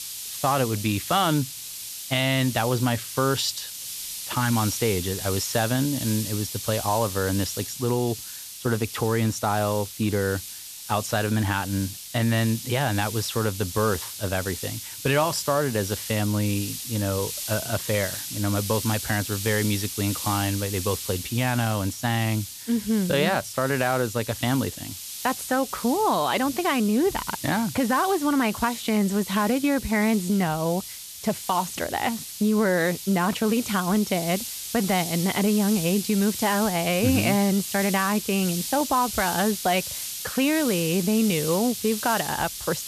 thought it would be fun, and that was my first time on stage i was seven and it was to play oliver in this like little sort of victorian style theater outside of manhattan and then yeah and that was sort of the birth of everything but it all started as a family you know a- affair you know my, both my parents were very musically inclined but they both played piano and sang mm-hmm. so yeah it started out as like a family thing that's so cool i don't think i knew that yeah because that was one of my questions was how did your parents know to foster this. You were naturally talented, but then at a young age you moved to LA mm-hmm. and started acting in soap operas. Like clearly they knew we've got to